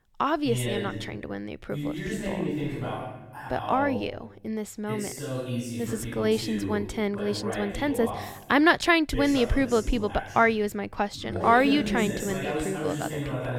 Obviously I'm not trying to win the approval of people. But are you in this moment? This is Galatians 1:10. Galatians 1:10 says, "I'm not trying to win the approval of people, but are you?" is my question. Are you trying to win the approval of other people?